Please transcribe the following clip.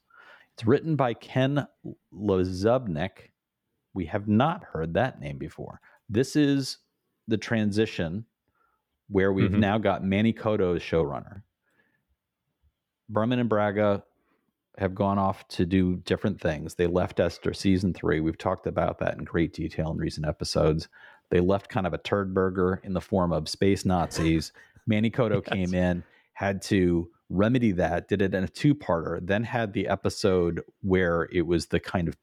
It's written by Ken Lozubnik. We have not heard that name before. This is the transition where we've mm-hmm. now got Manny Cotto's showrunner. Berman and Braga have gone off to do different things. They left Esther season three. We've talked about that in great detail in recent episodes. They left kind of a turd burger in the form of space Nazis. Manny Koto yes. came in, had to. Remedy that, did it in a two parter, then had the episode where it was the kind of